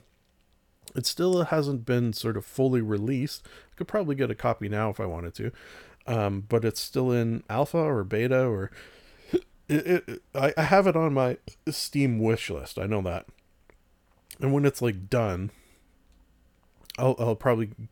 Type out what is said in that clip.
it still hasn't been sort of fully released. I could probably get a copy now if I wanted to. Um, but it's still in alpha or beta or. It, it, it, I, I have it on my Steam wish list, I know that. And when it's like done, I'll, I'll probably